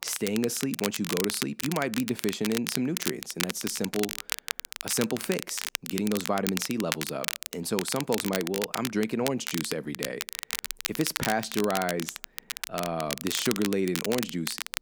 Staying asleep, once you go to sleep, you might be deficient in some nutrients. And that's a simple, a simple fix, getting those vitamin C levels up. And so some folks might, well, I'm drinking orange juice every day. If it's pasteurized, uh, this sugar laden orange juice,